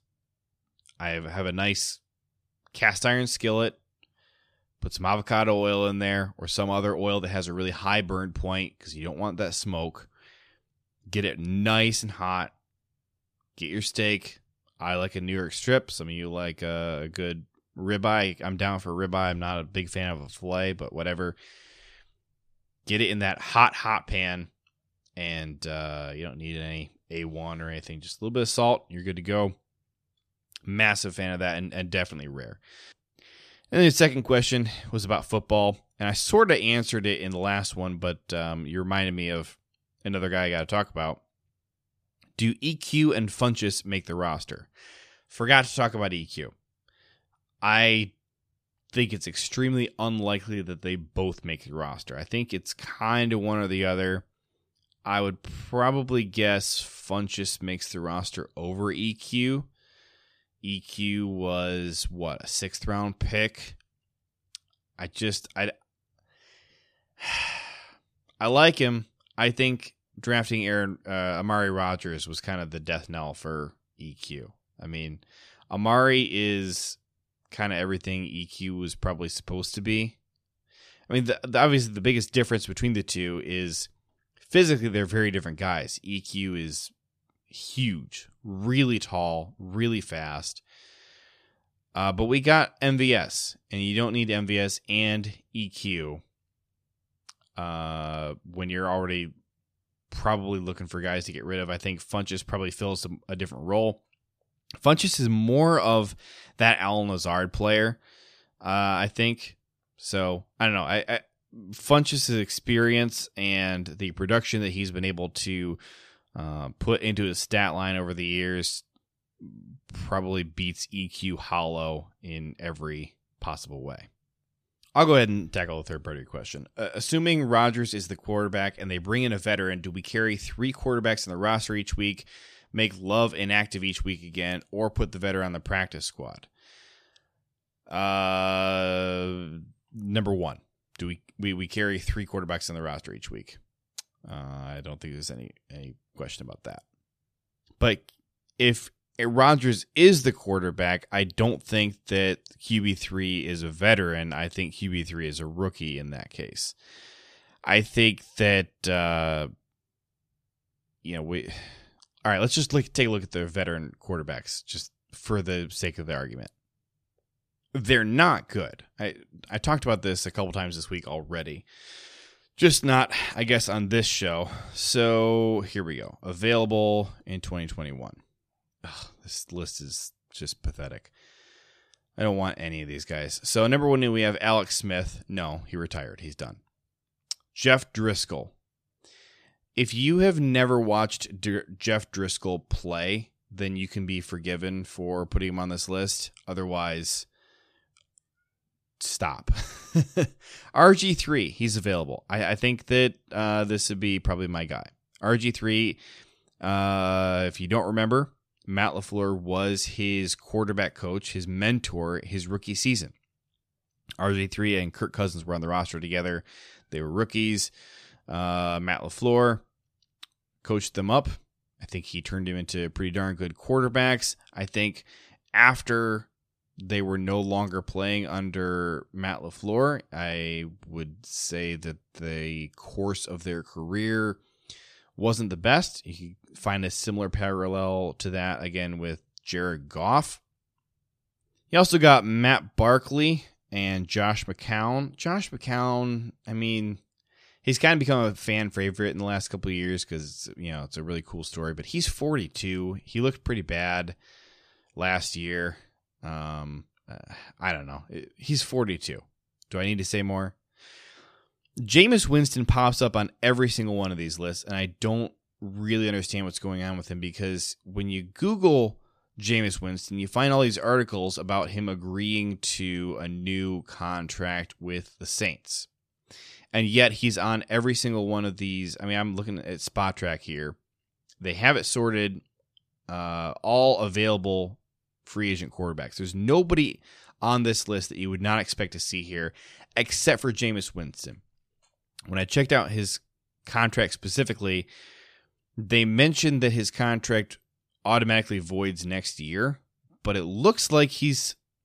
I have, have a nice. Cast iron skillet, put some avocado oil in there or some other oil that has a really high burn point because you don't want that smoke. Get it nice and hot. Get your steak. I like a New York strip. Some of you like a good ribeye. I'm down for ribeye. I'm not a big fan of a filet, but whatever. Get it in that hot, hot pan, and uh, you don't need any A1 or anything. Just a little bit of salt. You're good to go. Massive fan of that, and, and definitely rare. And then the second question was about football, and I sort of answered it in the last one, but um, you reminded me of another guy I got to talk about. Do EQ and Funchess make the roster? Forgot to talk about EQ. I think it's extremely unlikely that they both make the roster. I think it's kind of one or the other. I would probably guess Funchess makes the roster over EQ eq was what a sixth round pick i just i, I like him i think drafting aaron uh, amari rogers was kind of the death knell for eq i mean amari is kind of everything eq was probably supposed to be i mean the, the, obviously the biggest difference between the two is physically they're very different guys eq is huge really tall really fast uh, but we got mvs and you don't need mvs and eq Uh, when you're already probably looking for guys to get rid of i think funchus probably fills a different role funchus is more of that alan lazard player uh, i think so i don't know i, I funchus' experience and the production that he's been able to uh, put into a stat line over the years probably beats EQ hollow in every possible way. I'll go ahead and tackle the third-party question. Uh, assuming Rodgers is the quarterback and they bring in a veteran, do we carry three quarterbacks in the roster each week, make love inactive each week again, or put the veteran on the practice squad? Uh, number one: Do we, we, we carry three quarterbacks in the roster each week? Uh, I don't think there's any, any question about that, but if Rodgers is the quarterback, I don't think that QB three is a veteran. I think QB three is a rookie in that case. I think that uh, you know we all right. Let's just look take a look at the veteran quarterbacks just for the sake of the argument. They're not good. I I talked about this a couple times this week already. Just not, I guess, on this show. So here we go. Available in 2021. Ugh, this list is just pathetic. I don't want any of these guys. So, number one, we have Alex Smith. No, he retired. He's done. Jeff Driscoll. If you have never watched Dr- Jeff Driscoll play, then you can be forgiven for putting him on this list. Otherwise,. Stop. RG3, he's available. I, I think that uh, this would be probably my guy. RG3, uh, if you don't remember, Matt LaFleur was his quarterback coach, his mentor, his rookie season. RG3 and Kirk Cousins were on the roster together. They were rookies. Uh, Matt LaFleur coached them up. I think he turned them into pretty darn good quarterbacks. I think after they were no longer playing under Matt LaFleur. I would say that the course of their career wasn't the best. You can find a similar parallel to that again with Jared Goff. He also got Matt Barkley and Josh McCown. Josh McCown, I mean, he's kind of become a fan favorite in the last couple of years because, you know, it's a really cool story. But he's 42. He looked pretty bad last year um i don't know he's 42 do i need to say more Jameis winston pops up on every single one of these lists and i don't really understand what's going on with him because when you google Jameis winston you find all these articles about him agreeing to a new contract with the saints and yet he's on every single one of these i mean i'm looking at spot track here they have it sorted uh all available Free agent quarterbacks. There's nobody on this list that you would not expect to see here except for Jameis Winston. When I checked out his contract specifically, they mentioned that his contract automatically voids next year, but it looks like he's